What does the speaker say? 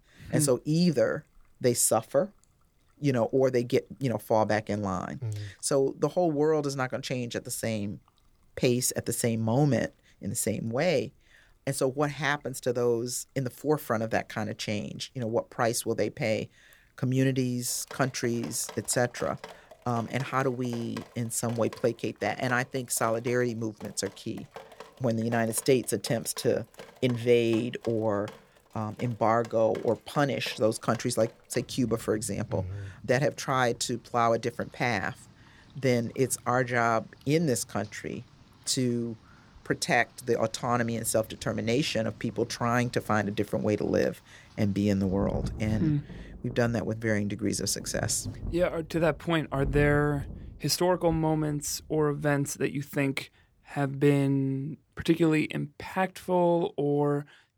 And so either they suffer, you know, or they get, you know, fall back in line. Mm-hmm. So the whole world is not going to change at the same pace, at the same moment, in the same way and so what happens to those in the forefront of that kind of change you know what price will they pay communities countries etc um, and how do we in some way placate that and i think solidarity movements are key when the united states attempts to invade or um, embargo or punish those countries like say cuba for example mm-hmm. that have tried to plow a different path then it's our job in this country to Protect the autonomy and self determination of people trying to find a different way to live and be in the world. And mm. we've done that with varying degrees of success. Yeah, or to that point, are there historical moments or events that you think have been particularly impactful or